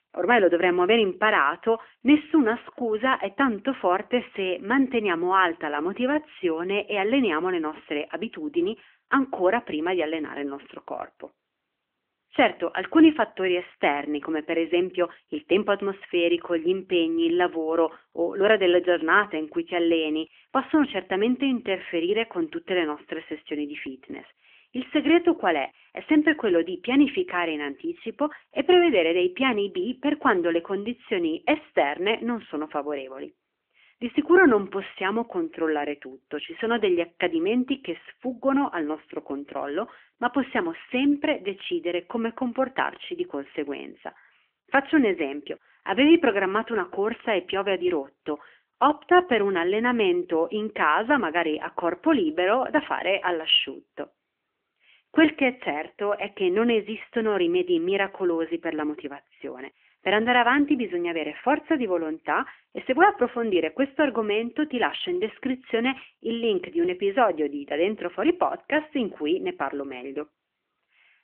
ormai lo dovremmo aver imparato, nessuna scusa è tanto forte se manteniamo alta la motivazione e alleniamo le nostre abitudini ancora prima di allenare il nostro corpo. Certo, alcuni fattori esterni, come per esempio il tempo atmosferico, gli impegni, il lavoro o l'ora della giornata in cui ti alleni, possono certamente interferire con tutte le nostre sessioni di fitness. Il segreto qual è? È sempre quello di pianificare in anticipo e prevedere dei piani B per quando le condizioni esterne non sono favorevoli. Di sicuro non possiamo controllare tutto, ci sono degli accadimenti che sfuggono al nostro controllo, ma possiamo sempre decidere come comportarci di conseguenza. Faccio un esempio, avevi programmato una corsa e piove a dirotto, opta per un allenamento in casa, magari a corpo libero, da fare all'asciutto. Quel che è certo è che non esistono rimedi miracolosi per la motivazione. Per andare avanti bisogna avere forza di volontà e se vuoi approfondire questo argomento ti lascio in descrizione il link di un episodio di Da dentro fuori podcast in cui ne parlo meglio.